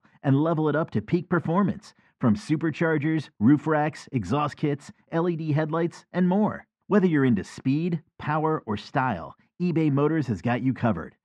and level it up to peak performance from superchargers, roof racks, exhaust kits, LED headlights, and more. Whether you're into speed, power, or style, eBay Motors has got you covered.